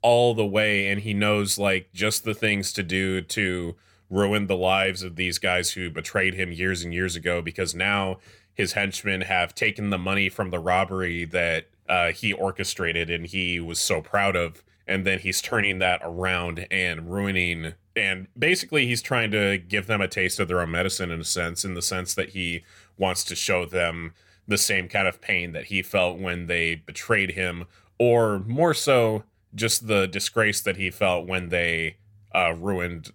all the way and he knows like just the things to do to Ruined the lives of these guys who betrayed him years and years ago because now his henchmen have taken the money from the robbery that uh, he orchestrated and he was so proud of. And then he's turning that around and ruining. And basically, he's trying to give them a taste of their own medicine in a sense, in the sense that he wants to show them the same kind of pain that he felt when they betrayed him, or more so, just the disgrace that he felt when they. Uh, ruined